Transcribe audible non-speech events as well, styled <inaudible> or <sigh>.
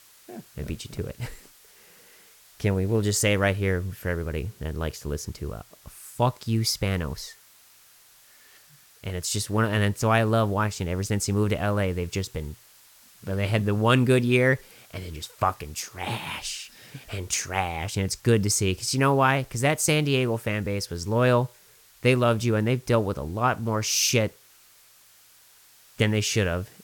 i beat you good. to it <laughs> can we we'll just say right here for everybody that likes to listen to uh fuck you spanos and it's just one and so i love washington ever since he moved to la they've just been well, they had the one good year and then just fucking trash and trash and it's good to see because you know why because that san diego fan base was loyal they loved you and they've dealt with a lot more shit than they should have